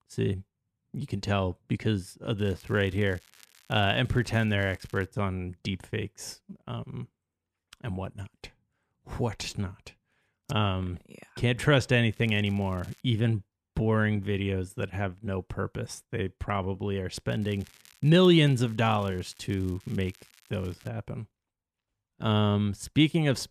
See, you can tell because of this right here, uh, and pretend they're experts on deep fakes um, and whatnot. What's not? Um, yeah. Can't trust anything anymore. Even boring videos that have no purpose. They probably are spending. Millions of dollars to make those happen. Um, speaking of